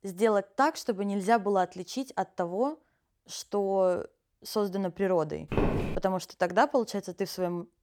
сделать так, чтобы нельзя было отличить от того, что создано природой. Потому что тогда, получается, ты в своем,